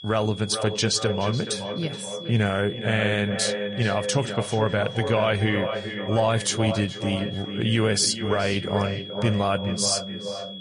relevance for just a moment. Yes. You know, and, you know, I've talked before about the guy who live tweeted the US raid on bin Laden's